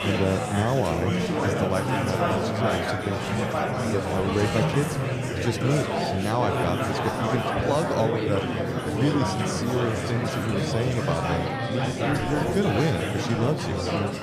and the now I is the life that you have now that she's here. I used to think that I would raise my kids just me. And now I've got this great. you can plug all of the really sincere things that you were saying about her. I mean, you're you're going to win cuz she loves you. I mean,